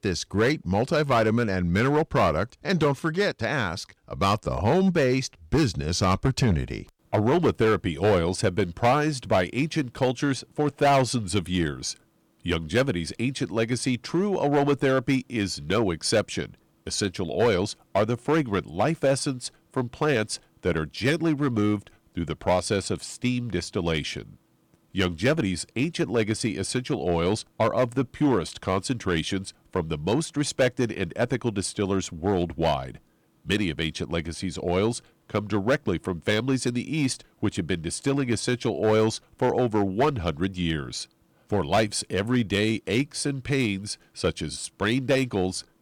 this great multivitamin and mineral product. And don't forget to ask about the home based business opportunity. Aromatherapy oils have been prized by ancient cultures for thousands of years. Longevity's ancient legacy, true aromatherapy, is no exception. Essential oils are the fragrant life essence from plants that are gently removed. Through the process of steam distillation. Longevity's Ancient Legacy essential oils are of the purest concentrations from the most respected and ethical distillers worldwide. Many of Ancient Legacy's oils come directly from families in the East which have been distilling essential oils for over 100 years. For life's everyday aches and pains, such as sprained ankles,